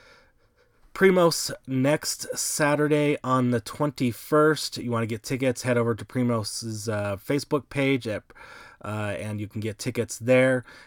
Primos next Saturday on the 21st. You want to get tickets, head over to Primos' uh, Facebook page, at, uh, and you can get tickets there.